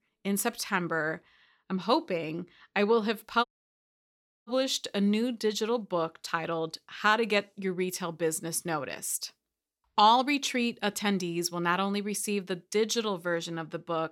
in September, I'm hoping I will have published a new digital book titled How to Get Your Retail Business Noticed. All retreat attendees will not only receive the digital version of the